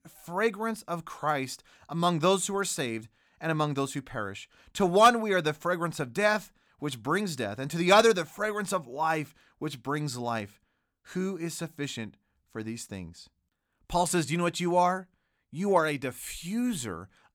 fragrance of Christ among those who are saved and among those who perish. To one, we are the fragrance of death, which brings death, and to the other, the fragrance of life, which brings life. Who is sufficient for these things? Paul says, Do you know what you are? You are a diffuser